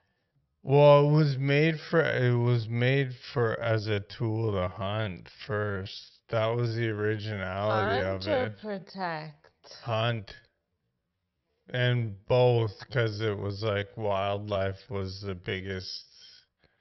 well it was made for it was made for as a tool to hunt first that was the originality hunt of or it protect hunt and both because it was like wildlife was the biggest